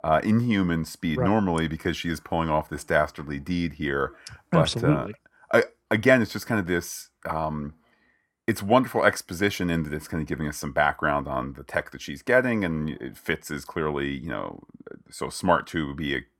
uh, inhuman speed right. normally, because she is pulling off this dastardly deed here. But uh, I, again, it's just kind of this. Um, it's wonderful exposition in that it's kind of giving us some background on the tech that she's getting and it fits as clearly you know so smart to be